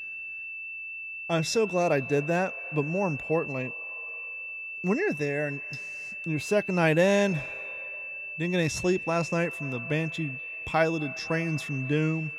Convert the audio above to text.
I'm so glad I did that. But more importantly, when you're there and your second night in, didn't get any sleep last night from the banshee piloted trains from Doom,